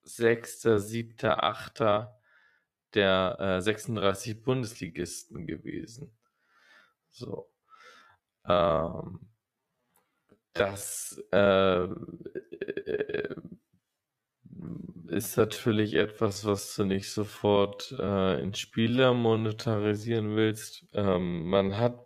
Sechster, siebter, achter der äh, 36 Bundesligisten gewesen. So. Ähm, das äh, äh, ist natürlich etwas, was du nicht sofort äh, in Spieler monetarisieren willst. Ähm, man hat